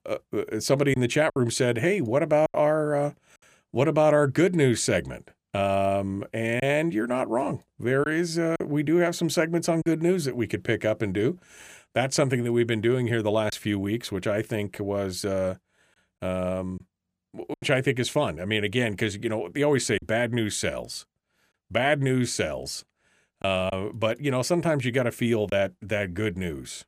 uh, somebody in the chat room said, "Hey, what about our uh, what about our good news segment?" Um, and you're not wrong. There is uh, we do have some segments on good news that we could pick up and do. That's something that we've been doing here the last few weeks, which I think was uh, um, which I think is fun. I mean, again, because you know they always say bad news sells, bad news sells. Uh, but you know sometimes you got to feel that that good news.